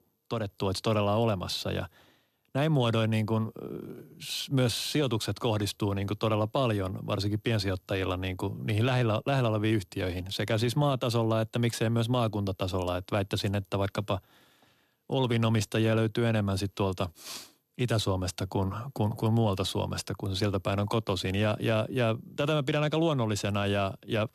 todettu, että se todella on olemassa ja näin muodoin niin kuin, myös sijoitukset kohdistuu niin kuin todella paljon, varsinkin piensijoittajilla, niin kuin niihin lähellä, lähellä, oleviin yhtiöihin. Sekä siis maatasolla, että miksei myös maakuntatasolla. Että väittäisin, että vaikkapa Olvin löytyy enemmän sitten tuolta Itä-Suomesta kuin, kuin, muualta Suomesta, kun se sieltä päin on kotoisin. Ja, ja, ja tätä mä pidän aika luonnollisena. Ja, ja